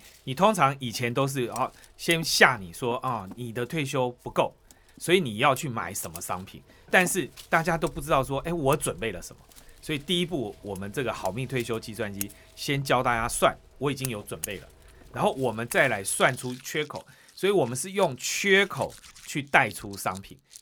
你通常以前都是哦先吓你说啊、哦、你的退休不够，所以你要去买什么商品。但是大家都不知道说，哎，我准备了什么。所以第一步，我们这个好命退休计算机先教大家算，我已经有准备了。然后我们再来算出缺口，所以我们是用缺口去带出商品